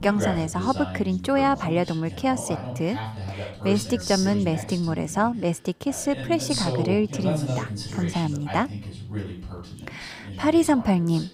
허브크린 쪼야 반려동물 케어 세트. 메스틱 전문 메스틱몰에서 메스틱키스 프레쉬 가그를 드립니다. 감사합니다. 8238님,